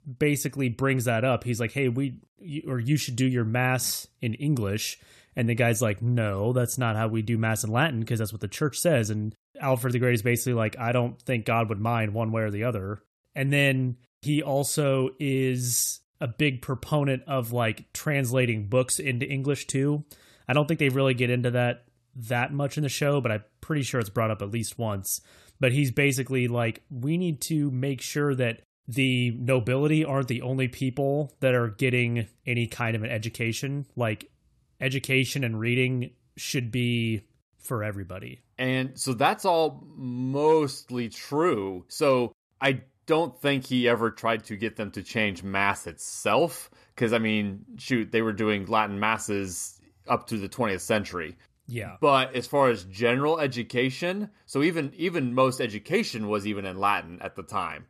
basically brings that up. He's like, "Hey, we you, or you should do your mass in English." And the guys like, "No, that's not how we do mass in Latin because that's what the church says." And Alfred the Great is basically like, "I don't think God would mind one way or the other." And then he also is a big proponent of like translating books into English too. I don't think they really get into that. That much in the show, but I'm pretty sure it's brought up at least once. But he's basically like, we need to make sure that the nobility aren't the only people that are getting any kind of an education. Like, education and reading should be for everybody. And so that's all mostly true. So I don't think he ever tried to get them to change mass itself. Because, I mean, shoot, they were doing Latin masses up to the 20th century. Yeah. But as far as general education, so even even most education was even in Latin at the time.